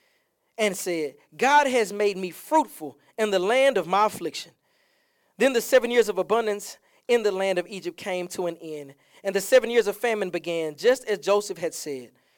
and said, God has made me fruitful in the land of my affliction. Then the seven years of abundance in the land of Egypt came to an end, and the seven years of famine began, just as Joseph had said.